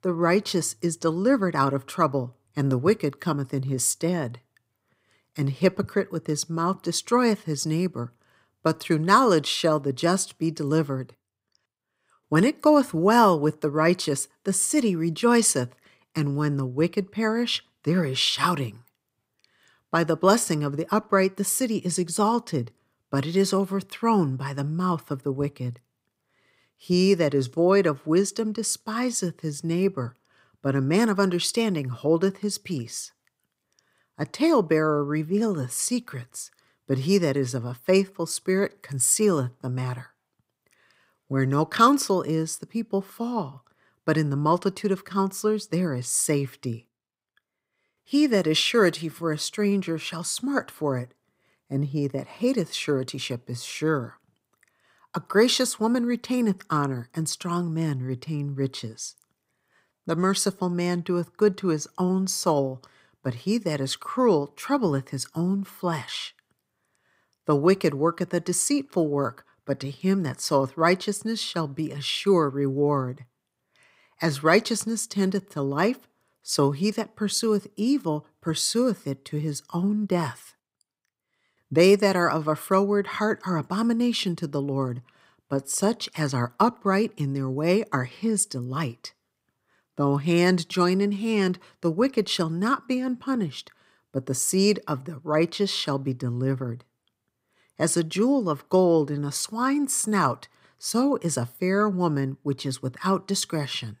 The righteous is delivered out of trouble, and the wicked cometh in his stead. An hypocrite with his mouth destroyeth his neighbor, but through knowledge shall the just be delivered. When it goeth well with the righteous, the city rejoiceth, and when the wicked perish, there is shouting. By the blessing of the upright, the city is exalted, but it is overthrown by the mouth of the wicked. He that is void of wisdom despiseth his neighbor, but a man of understanding holdeth his peace. A talebearer revealeth secrets, but he that is of a faithful spirit concealeth the matter. Where no counsel is, the people fall, but in the multitude of counselors there is safety. He that is surety for a stranger shall smart for it, and he that hateth suretyship is sure. A gracious woman retaineth honor, and strong men retain riches. The merciful man doeth good to his own soul, but he that is cruel troubleth his own flesh. The wicked worketh a deceitful work. But to him that soweth righteousness shall be a sure reward. As righteousness tendeth to life, so he that pursueth evil pursueth it to his own death. They that are of a froward heart are abomination to the Lord, but such as are upright in their way are his delight. Though hand join in hand, the wicked shall not be unpunished, but the seed of the righteous shall be delivered. As a jewel of gold in a swine's snout, so is a fair woman which is without discretion.